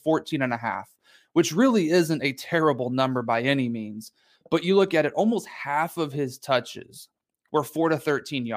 14 and a half. Which really isn't a terrible number by any means. But you look at it, almost half of his touches. We're four to 13